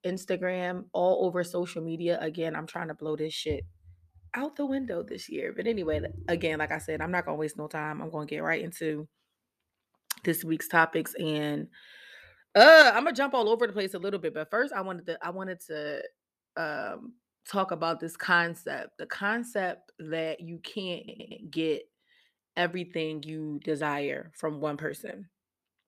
Instagram, all over social media. Again, I'm trying to blow this shit out the window this year. But anyway, again like I said, I'm not going to waste no time. I'm going to get right into this week's topics and uh, I'm gonna jump all over the place a little bit, but first, i wanted to I wanted to um, talk about this concept, the concept that you can't get everything you desire from one person.